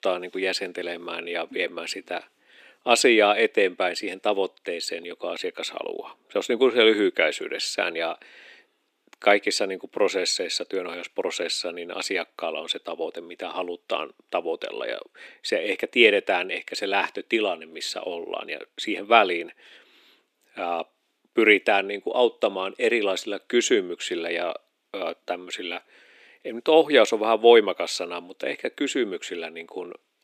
niin jäsentelemään ja viemään sitä, asiaa eteenpäin siihen tavoitteeseen, joka asiakas haluaa. Se on niin se lyhykäisyydessään, ja kaikissa niin kuin prosesseissa, työnohjausprosessissa, niin asiakkaalla on se tavoite, mitä halutaan tavoitella, ja se ehkä tiedetään, ehkä se lähtötilanne, missä ollaan, ja siihen väliin ja pyritään niin kuin auttamaan erilaisilla kysymyksillä, ja ää, tämmöisillä, en nyt ohjaus on vähän voimakas sana, mutta ehkä kysymyksillä niin kuin